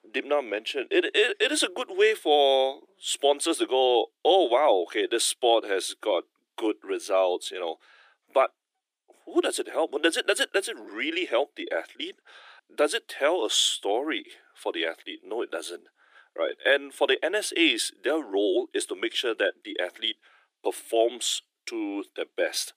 dipna mentioned it, it it is a good way for sponsors to go oh wow okay this sport has got good results you know but who does it help? Does it, does, it, does it really help the athlete? Does it tell a story for the athlete? No, it doesn't, right? And for the NSAs, their role is to make sure that the athlete performs to their best,